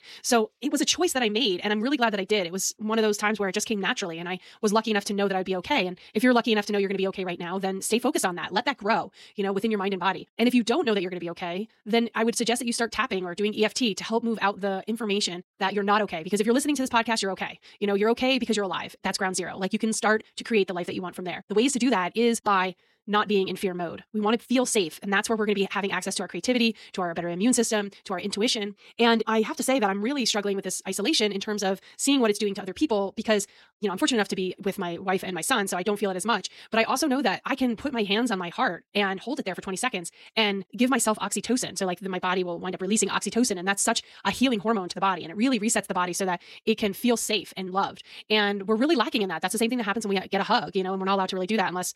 So, it was a choice that i made and i'm really glad that i did it was one of those times where it just came naturally and i was lucky enough to know that i'd be okay and if you're lucky enough to know you're going to be okay right now then stay focused on that let that grow you know within your mind and body and if you don't know that you're going to be okay then i would suggest that you start tapping or doing eft to help move out the information that you're not okay because if you're listening to this podcast, you're okay. You know, you're okay because you're alive. That's ground zero. Like you can start to create the life that you want from there. The ways to do that is by not being in fear mode. We want to feel safe and that's where we're going to be having access to our creativity, to our better immune system, to our intuition. And I have to say that I'm really struggling with this isolation in terms of seeing what it's doing to other people because, you know, I'm fortunate enough to be with my wife and my son. So I don't feel it as much, but I also know that I can put my hands on my heart. And hold it there for 20 seconds and give myself oxytocin. So, like, the, my body will wind up releasing oxytocin. And that's such a healing hormone to the body. And it really resets the body so that it can feel safe and loved. And we're really lacking in that. That's the same thing that happens when we get a hug, you know, and we're not allowed to really do that unless